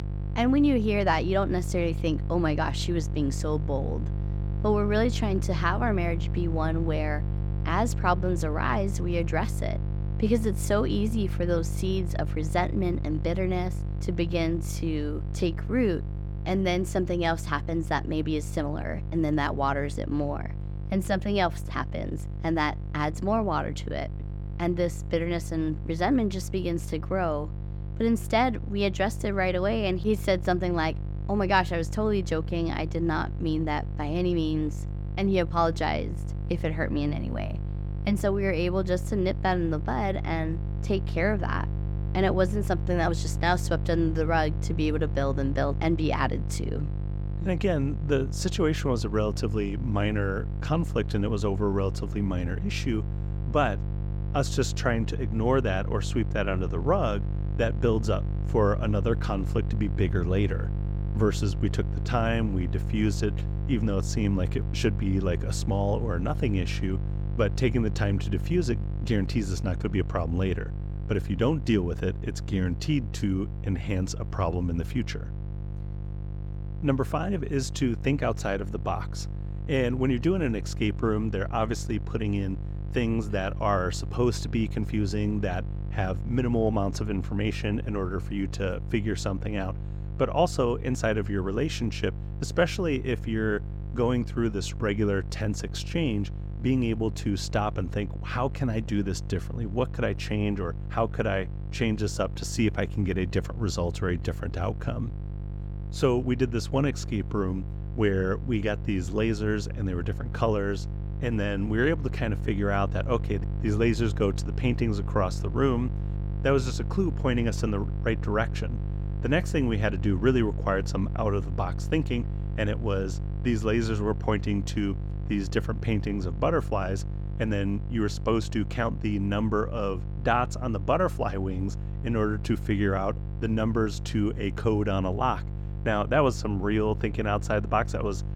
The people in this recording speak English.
and when you hear that you don't necessarily think oh my gosh she was being so bold but we're really trying to have our marriage be one where as problems arise we address it because it's so easy for those seeds of resentment and bitterness to begin to take root. And then something else happens that maybe is similar, and then that waters it more. And something else happens, and that adds more water to it. And this bitterness and resentment just begins to grow. But instead, we addressed it right away. And he said something like, Oh my gosh, I was totally joking. I did not mean that by any means. And he apologized if it hurt me in any way. And so we were able just to nip that in the bud and take care of that. And it wasn't something that was just now swept under the rug to be able to build and build and be added to. And again, the situation was a relatively minor conflict and it was over a relatively minor issue. But us just trying to ignore that or sweep that under the rug, that builds up for another conflict to be bigger later, versus we took the time, we diffused it, even though it seemed like it should be like a small or nothing issue. But taking the time to diffuse it guarantees it's not going to be a problem later. But if you don't deal with it, it's guaranteed to enhance a problem in the future. Number five is to think outside of the box. And when you're doing an escape room, they're obviously putting in things that are supposed to be confusing, that have minimal amounts of information in order for you to figure something out. But also inside of your relationship, especially if you're going through this regular tense exchange. Being able to stop and think, how can I do this differently? What could I change, or how could I change this up to see if I can get a different result or a different outcome? So, we did this one escape room where we got these lasers and they were different colors. And then we were able to kind of figure out that, okay, these lasers go to the paintings across the room. That was just a clue pointing us in the right direction. The next thing we had to do really required some out of the box thinking, and it was these lasers were pointing to. These different paintings of butterflies. And then you were supposed to count the number of dots on the butterfly wings in order to figure out the numbers to a code on a lock. Now, that was some real thinking outside the box. That was,